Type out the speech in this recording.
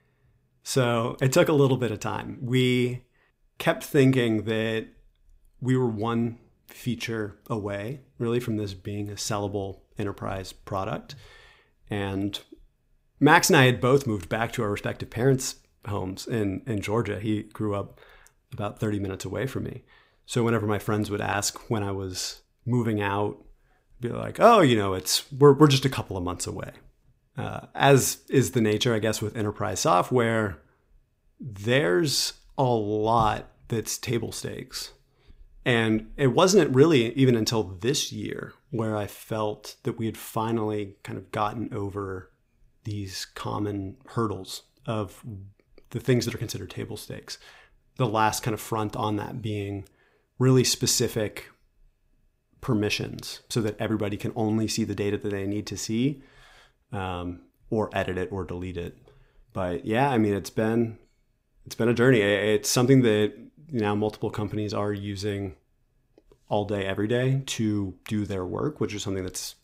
So it took a little bit of time. We kept thinking that. We were one feature away, really, from this being a sellable enterprise product. And Max and I had both moved back to our respective parents' homes in, in Georgia. He grew up about 30 minutes away from me. So whenever my friends would ask when I was moving out, I'd be like, "Oh, you know, it's, we're, we're just a couple of months away." Uh, as is the nature, I guess, with enterprise software, there's a lot that's table stakes and it wasn't really even until this year where i felt that we had finally kind of gotten over these common hurdles of the things that are considered table stakes the last kind of front on that being really specific permissions so that everybody can only see the data that they need to see um, or edit it or delete it but yeah i mean it's been it's been a journey it's something that now, multiple companies are using all day, every day to do their work, which is something that's